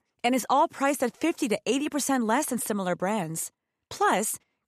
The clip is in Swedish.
And is all priced at 50 to 80% less than similar brands. Plus,